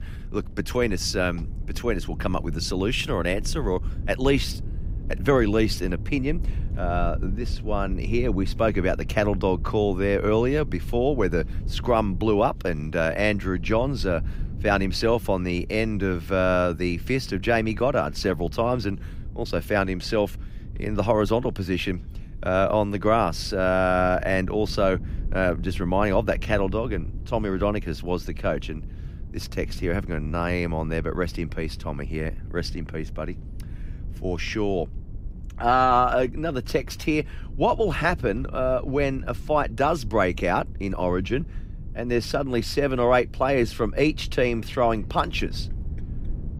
look between us um, between us we'll come up with a solution or an answer or at least at very least an opinion uh, this one here we spoke about the cattle dog call there earlier before where the scrum blew up and uh, andrew johns uh, Found himself on the end of uh, the fist of Jamie Goddard several times and also found himself in the horizontal position uh, on the grass. Uh, and also uh, just reminding of that cattle dog, and Tommy Radonikas was the coach. And this text here, I haven't got a name on there, but rest in peace, Tommy, here. Rest in peace, buddy, for sure. Uh, another text here. What will happen uh, when a fight does break out in Origin? And there's suddenly seven or eight players from each team throwing punches.